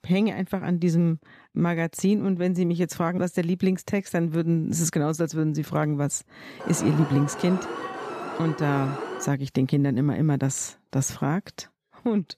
hänge einfach an diesem Magazin und wenn sie mich jetzt fragen, was der Lieblingstext, dann würden es ist genauso, als würden sie fragen, was ist ihr Lieblingskind und da sage ich den Kindern immer immer, dass das fragt. Und